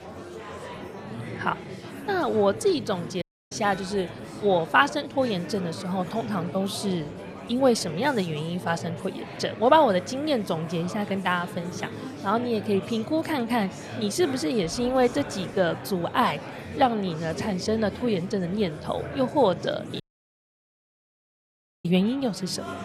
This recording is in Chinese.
。好，那我自己总结下，就是我发生拖延症的时候，通常都是。因为什么样的原因发生拖延症？我把我的经验总结一下跟大家分享，然后你也可以评估看看，你是不是也是因为这几个阻碍让你呢产生了拖延症的念头，又或者你的原因又是什